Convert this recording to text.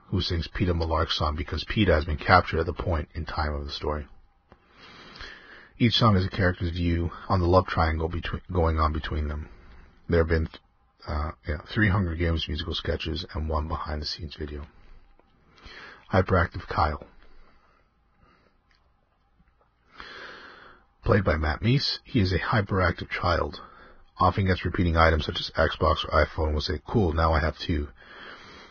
who sings Peter Mullark's song because PETA has been captured at the point in time of the story. Each song is a character's view on the love triangle between going on between them. There have been uh, yeah, three Hunger Games musical sketches and one behind the scenes video. Hyperactive Kyle. Played by Matt Meese, he is a hyperactive child. Often gets repeating items such as Xbox or iPhone, will say "cool." Now I have two.